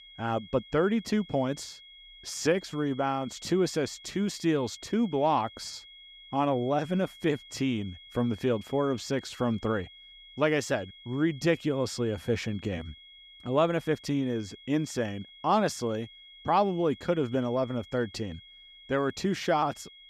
Uh, but thirty-two points, six rebounds, two assists, two steals, two blocks on eleven of fifteen from the field, four of six from three. Like I said, ridiculously efficient game. Eleven of fifteen is insane, honestly. Probably could have been 11 of 13. There were two shots